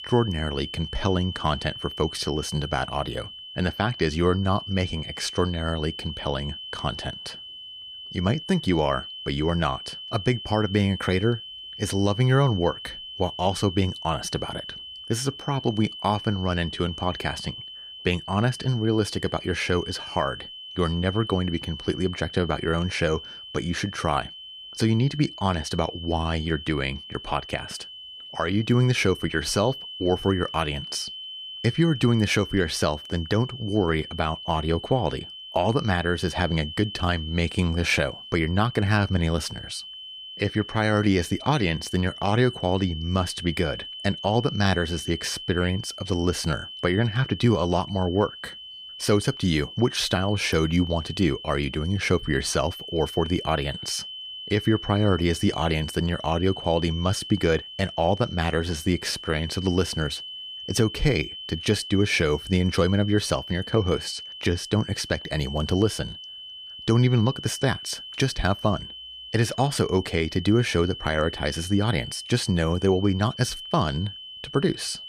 compelling content for folks to listen to bad audio. And the fact is, you are not making extraordinarily compelling content. You might think you are, but you are not. A big part of being a creator is loving your own work while also being honest about it. This is a problem we often run into in podcasting. Being honest and realistic about your show is hard. You are never going to be completely objective about your own show, but you should try so you need to be honest about why you're doing your podcast are you doing the show for yourself or for your audience if you are doing the show for yourself then don't worry about audio quality all that matters is having a good time making the show but you're not going to have many listeners if your priority is the audience then your audio quality must be good and all that matters is the experience of the listener but you're going to have to do a lot more work so it's up to you which style of show do you want to do are you doing a show for yourself or for the audience if your priority is the audience, then your audio quality must be good and all that matters is the experience of the listeners. It's okay to just do a show for the enjoyment of yourself and your co-hosts. Just don't expect anyone to listen. Don't even look at the stats. Just have fun. It is also okay to do a show that prioritizes the audience. Just know that it will be not as fun to produce.